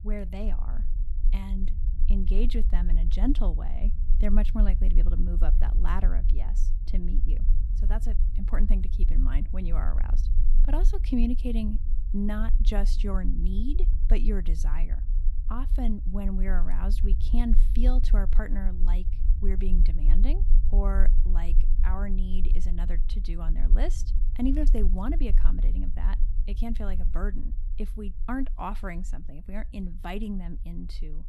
where they are and engage with them in a gentle way, they're much more likely to be able to move up that ladder of yes to meet you. So, that's an important thing to keep in mind when you are aroused, but also communicating not just your need, but your desire. Often, when we're aroused, we can feel to our partner like, we're being demanding, or like our need is another to do on their list. And even if they want to be accommodating of that, it can feel like a burden if we aren't offering something, if we aren't inviting them into